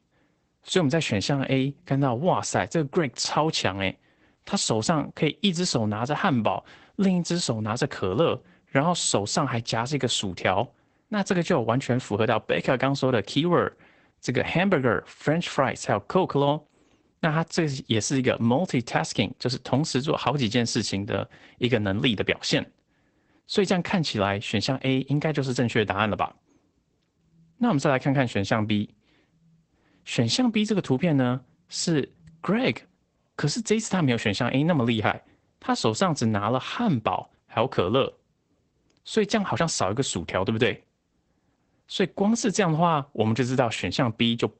。所以我们在选项 A 看到，哇塞，这个 Greg 超强诶，他手上可以一只手拿着汉堡，另一只手拿着可乐。然后手上还夹着一个薯条，那这个就完全符合到 Baker 刚说的 key word，这个 hamburger、French fries 还有 Coke 咯。那它这也是一个 multitasking，就是同时做好几件事情的一个能力的表现。所以这样看起来，选项 A 应该就是正确的答案了吧？那我们再来看看选项 B，选项 B 这个图片呢是 Greg，可是这次他没有选项 A 那么厉害，他手上只拿了汉堡还有可乐。所以这样好像少一个薯条，对不对？所以光是这样的话，我们就知道选项 B 就